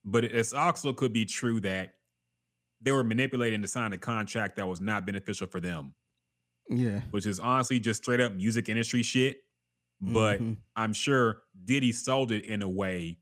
but it's also could be true that they were manipulating to sign a contract that was not beneficial for them. Yeah. Which is honestly just straight up music industry shit. But mm-hmm. I'm sure Diddy sold it in a way